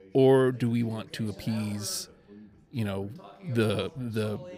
Or do we want to appease, you know, the the